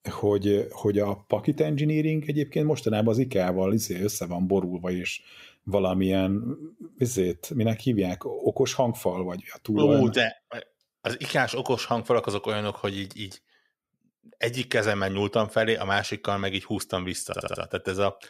hogy a pakit Engineering egyébként mostanában az IKEA-val össze van borulva, és valamilyen vizét, minek hívják, okos hangfal, vagy a túl. Hú, de az ikás okos hangfalak azok olyanok, hogy így, így egyik kezemmel nyúltam felé, a másikkal meg így húztam vissza. Tehát ez a